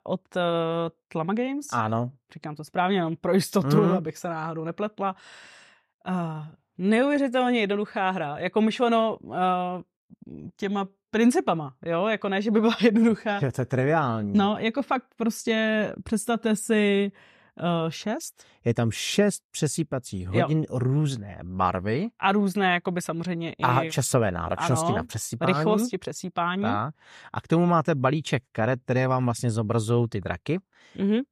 od uh, Tlama Games? Ano. Říkám to správně, pro jistotu, hmm. abych se náhodou nepletla. Uh, neuvěřitelně jednoduchá hra. Jako myšleno uh, těma principama. Jo? Jako ne, že by byla jednoduchá. Je to je triviální. No, jako fakt prostě představte si uh, šest. Je tam šest přesýpacích hodin jo. různé barvy. A různé, jako by samozřejmě. A i... časové náročnosti ano, na přesýpání. Rychlosti přesýpání. A k tomu máte balíček karet, které vám vlastně zobrazují ty draky.